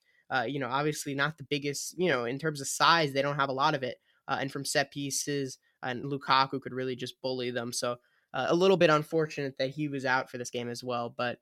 you know, obviously not the biggest. You know, in terms of size, they don't have a lot of it. Uh, and from set pieces, and Lukaku could really just bully them. So uh, a little bit unfortunate that he was out for this game as well. But